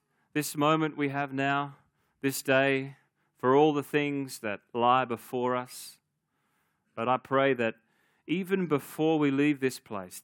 this moment we have now, this day, for all the things that lie before us. But I pray that even before we leave this place,